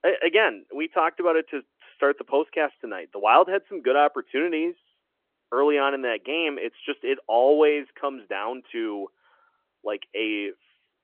again, we talked about it to start the postcast tonight. The wild had some good opportunities. Early on in that game, it's just it always comes down to like a f-